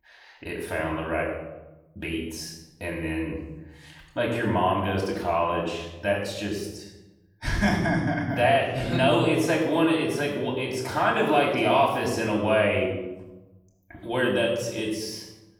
it found the right beats. And then, like, your mom goes to college. That's just that. No, it's like one, it's like it's kind of like The Office in a way where that's it's